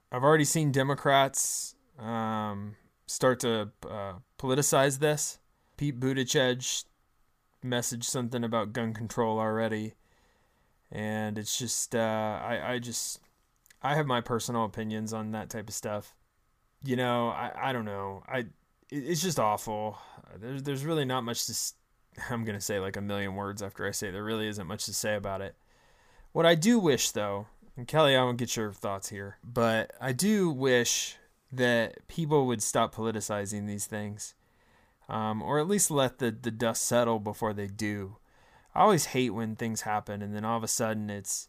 I've already seen Democrats. Um, start to, uh, politicize this Pete Buttigieg message, something about gun control already. And it's just, uh, I, I just, I have my personal opinions on that type of stuff. You know, I, I don't know. I, it, it's just awful. There's, there's really not much to, s- I'm going to say like a million words after I say there really isn't much to say about it. What I do wish though, and Kelly, I won't get your thoughts here, but I do wish that people would stop politicizing these things um, or at least let the, the dust settle before they do i always hate when things happen and then all of a sudden it's